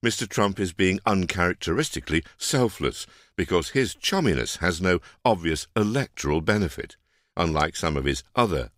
Mr. Trump is being uncharacteristically selfless because his chumminess has no obvious electoral benefit. Unlike some of his other